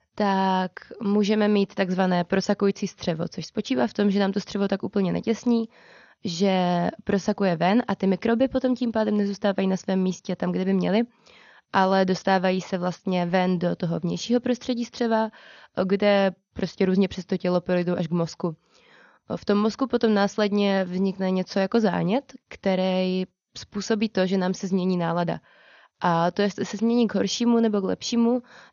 tak můžeme mít takzvané prosakující střevo, což spočívá v tom, že nám to střevo tak úplně netěsní, že prosakuje ven a ty mikroby potom tím pádem nezůstávají na svém místě tam, kde by měli ale dostávají se vlastně ven do toho vnějšího prostředí střeva, kde prostě různě přesto to tělo až k mozku. V tom mozku potom následně vznikne něco jako zánět, který způsobí to, že nám se změní nálada. A to, jestli se změní k horšímu nebo k lepšímu,